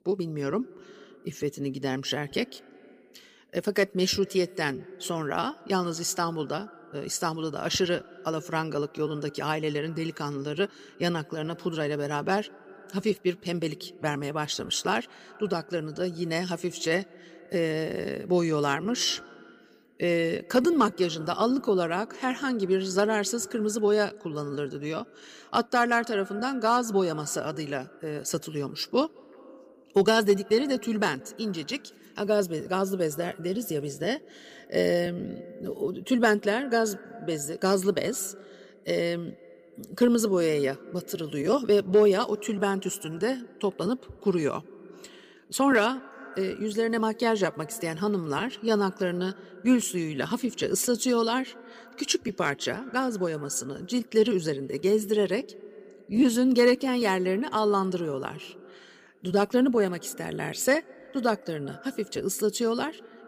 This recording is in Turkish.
bu bilmiyorum İffetini gidermiş erkek e, Fakat meşrutiyetten sonra Yalnız İstanbul'da e, İstanbul'da da aşırı alafrangalık yolundaki ailelerin Delikanlıları yanaklarına pudrayla beraber Hafif bir pembelik vermeye başlamışlar. Dudaklarını da yine hafifçe e, boyuyorlarmış. E, kadın makyajında allık olarak herhangi bir zararsız kırmızı boya kullanılırdı diyor. Attarlar tarafından gaz boyaması adıyla e, satılıyormuş bu. O gaz dedikleri de tülbent, incecik. Ha, gaz Gazlı bez der, deriz ya bizde. E, tülbentler gaz bezi gazlı bez. Evet kırmızı boyaya batırılıyor ve boya o tülbent üstünde toplanıp kuruyor. Sonra yüzlerine makyaj yapmak isteyen hanımlar yanaklarını gül suyuyla hafifçe ıslatıyorlar. Küçük bir parça gaz boyamasını ciltleri üzerinde gezdirerek yüzün gereken yerlerini allandırıyorlar. Dudaklarını boyamak isterlerse dudaklarını hafifçe ıslatıyorlar.